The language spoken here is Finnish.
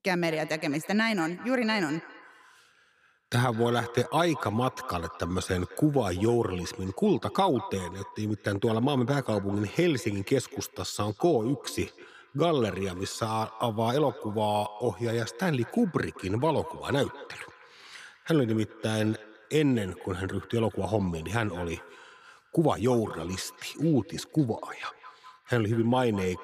tekemistä Näin on, juuri näin on tähän voi lähteä aika matkalle tämmöisen kuvajournalismin kultakauteen. Että nimittäin tuolla maamme pääkaupungin Helsingin keskustassa on K1-galleria, missä avaa elokuvaa ohjaaja Stanley Kubrickin valokuvanäyttely. Hän oli nimittäin ennen kuin hän ryhtyi elokuvahommiin, niin hän oli kuvajournalisti, uutiskuvaaja. Hän oli hyvin